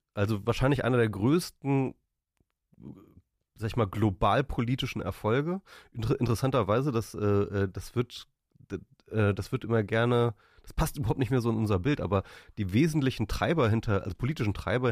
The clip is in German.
also wahrscheinlich einer der größten sag ich mal globalpolitischen Erfolge interessanterweise das, äh, das wird das, äh, das wird immer gerne das passt überhaupt nicht mehr so in unser Bild aber die wesentlichen Treiber hinter also politischen Treiber